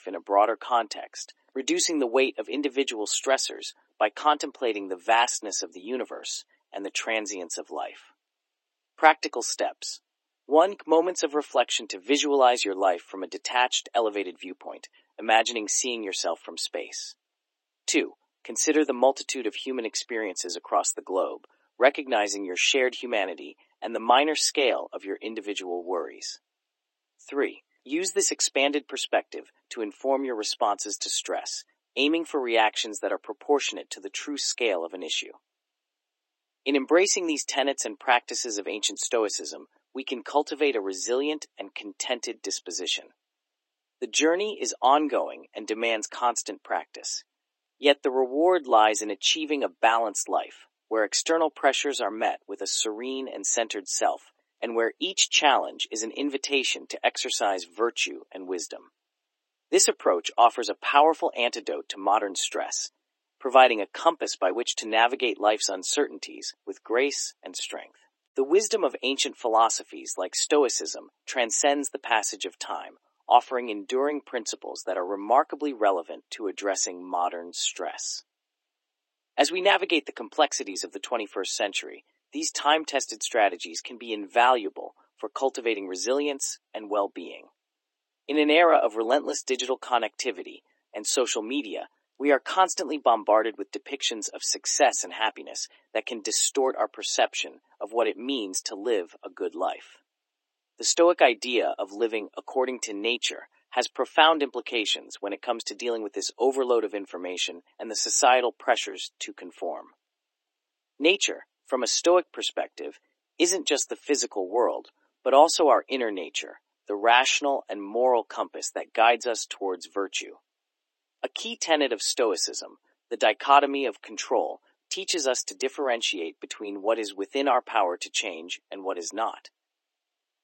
in a broader context, reducing the weight of individual stressors by contemplating the vastness of the universe and the transience of life. Practical steps. 1. Moments of reflection to visualize your life from a detached, elevated viewpoint, imagining seeing yourself from space. 2. Consider the multitude of human experiences across the globe, recognizing your shared humanity and the minor scale of your individual worries. 3. Use this expanded perspective to inform your responses to stress, aiming for reactions that are proportionate to the true scale of an issue. In embracing these tenets and practices of ancient Stoicism, we can cultivate a resilient and contented disposition. The journey is ongoing and demands constant practice. Yet the reward lies in achieving a balanced life, where external pressures are met with a serene and centered self. And where each challenge is an invitation to exercise virtue and wisdom. This approach offers a powerful antidote to modern stress, providing a compass by which to navigate life's uncertainties with grace and strength. The wisdom of ancient philosophies like Stoicism transcends the passage of time, offering enduring principles that are remarkably relevant to addressing modern stress. As we navigate the complexities of the 21st century, these time tested strategies can be invaluable for cultivating resilience and well being. In an era of relentless digital connectivity and social media, we are constantly bombarded with depictions of success and happiness that can distort our perception of what it means to live a good life. The Stoic idea of living according to nature has profound implications when it comes to dealing with this overload of information and the societal pressures to conform. Nature, from a Stoic perspective, isn't just the physical world, but also our inner nature, the rational and moral compass that guides us towards virtue. A key tenet of Stoicism, the dichotomy of control, teaches us to differentiate between what is within our power to change and what is not.